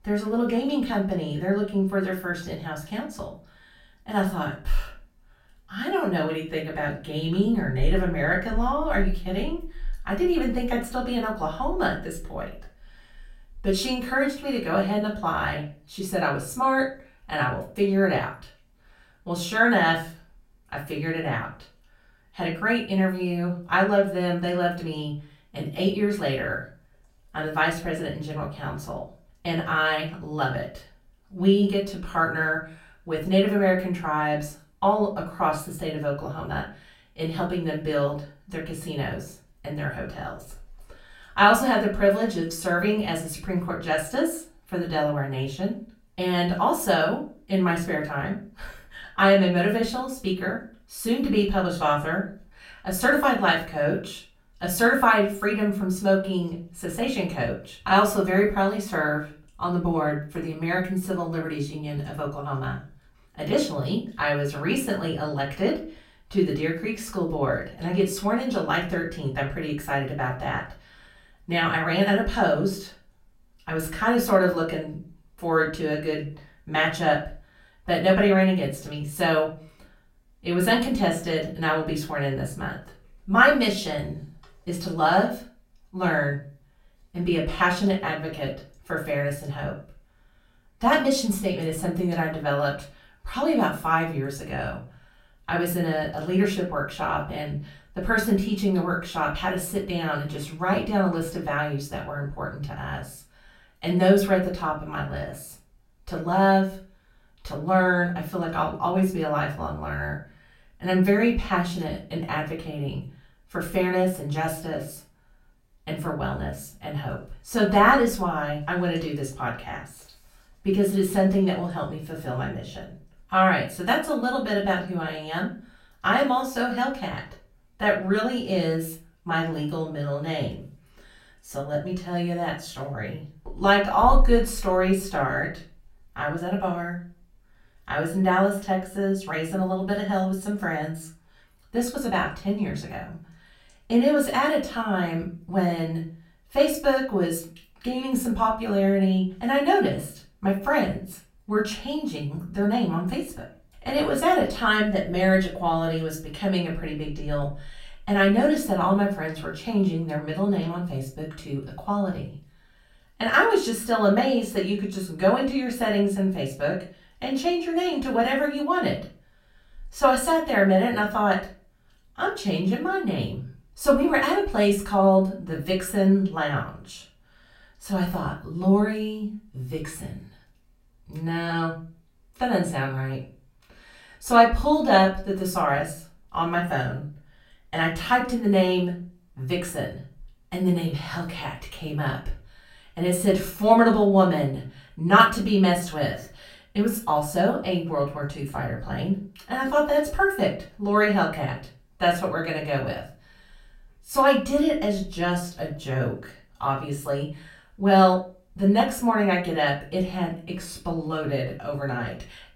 there's a little gaming company. They're looking for their first in house counsel. And I thought, I don't know anything about gaming or Native American law. Are you kidding? I didn't even think I'd still be in Oklahoma at this point. But she encouraged me to go ahead and apply. She said, I was smart and I will figure it out. Well, sure enough, I figured it out. Had a great interview. I loved them. They loved me. And eight years later, I'm the vice president and general counsel. And I love it. We get to partner with Native American tribes all across the state of Oklahoma in helping them build their casinos and their hotels. I also have the privilege of serving as a Supreme Court Justice for the Delaware Nation. And also in my spare time, I am a motivational speaker, soon to be published author, a certified life coach, a certified freedom from smoking cessation coach. I also very proudly serve. On the board for the American Civil Liberties Union of Oklahoma. Additionally, I was recently elected to the Deer Creek School Board and I get sworn in July 13th. I'm pretty excited about that. Now, I ran unopposed. I was kind of sort of looking forward to a good matchup, but nobody ran against me. So it was uncontested and I will be sworn in this month. My mission is to love, learn, and be a passionate advocate. For fairness and hope. That mission statement is something that I developed probably about five years ago. I was in a, a leadership workshop, and the person teaching the workshop had to sit down and just write down a list of values that were important to us. And those were at the top of my list to love, to learn. I feel like I'll always be a lifelong learner. And I'm very passionate in advocating for fairness and justice and for wellness and hope. So, that is why I want to do this podcast because it is something that will help me fulfill my mission. All right, so that's a little bit about who I am. I am also Hellcat. That really is my legal middle name. So, let me tell you that story. Like all good stories start, I was at a bar. I was in Dallas, Texas, raising a little bit of hell with some friends. This was about 10 years ago. And it was at a time when. Facebook was gaining some popularity, and I noticed my friends were changing their name on Facebook. And it was at a time that marriage equality was becoming a pretty big deal, and I noticed that all my friends were changing their middle name on Facebook to Equality. And I was just still amazed that you could just go into your settings in Facebook and change your name to whatever you wanted. So I sat there a minute and I thought, I'm changing my name. So, we were at a place called the Vixen Lounge. So, I thought, Lori Vixen. No, that doesn't sound right. So, I pulled up the Thesaurus on my phone and I typed in the name Vixen. And the name Hellcat came up. And it said, Formidable Woman, not to be messed with. It was also a World War II fighter plane. And I thought, that's perfect. Lori Hellcat. That's what we're going to go with. So, I did it as just a joke, obviously. Well, the next morning I get up, it had exploded overnight.